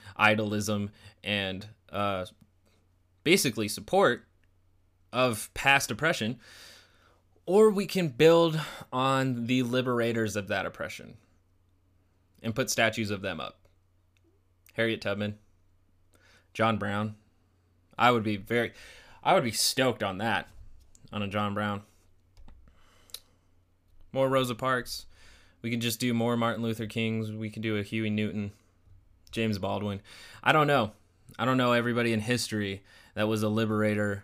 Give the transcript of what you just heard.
idolism, and uh, basically, support of past oppression, or we can build on the liberators of that oppression and put statues of them up. Harriet Tubman, John Brown, I would be very, I would be stoked on that, on a John Brown. More Rosa Parks, we can just do more Martin Luther Kings. We can do a Huey Newton, James Baldwin. I don't know. I don't know everybody in history that was a liberator